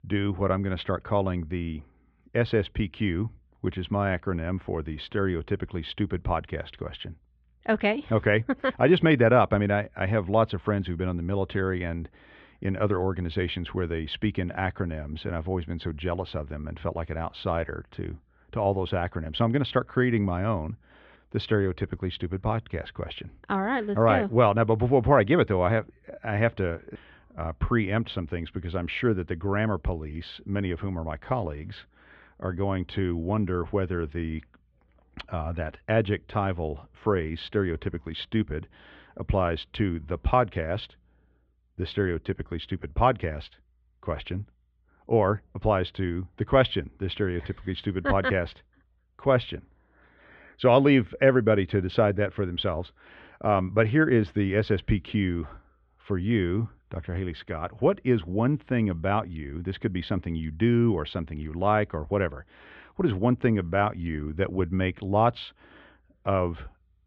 do what I'm going to start calling the SSPQ, which is my acronym for the stereotypically stupid podcast question. Okay. Okay. I just made that up. I mean, I, I have lots of friends who've been in the military and in other organizations where they speak in acronyms, and I've always been so jealous of them and felt like an outsider to, to all those acronyms. So I'm going to start creating my own, the stereotypically stupid podcast question. All right. Let's go. All right. Go. Well, now, but before, before I give it though, I have I have to. Uh, preempt some things because I'm sure that the grammar police, many of whom are my colleagues, are going to wonder whether the uh, that adjectival phrase stereotypically stupid applies to the podcast, the stereotypically stupid podcast question, or applies to the question, the stereotypically stupid podcast question. So I'll leave everybody to decide that for themselves. Um, but here is the SSPQ for you. Dr. Haley Scott, what is one thing about you? This could be something you do or something you like or whatever. What is one thing about you that would make lots of